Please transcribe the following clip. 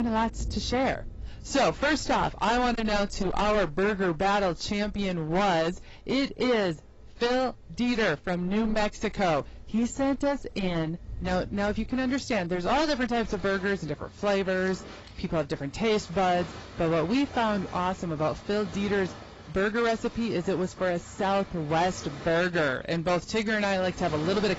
a lots to share. So first off, I want to announce who our burger battle champion was. It is Phil Dieter from New Mexico. He sent us in. Now now if you can understand, there's all different types of burgers and different flavors. People have different taste buds. But what we found awesome about Phil Dieter's burger recipe is it was for a Southwest burger. And both Tigger and I like to have a little bit